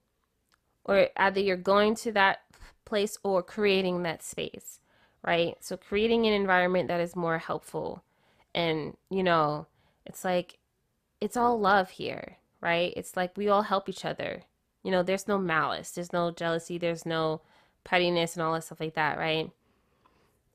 or either you're going to that place or creating that space Right? So creating an environment that is more helpful and you know, it's like it's all love here, right? It's like we all help each other. You know, there's no malice, there's no jealousy, there's no pettiness and all that stuff like that, right?